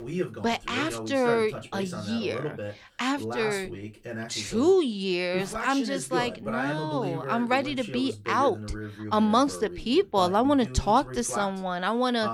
but after a year, after two years, I'm just like, no, I'm ready to be out amongst the people. I want to talk to someone. I want to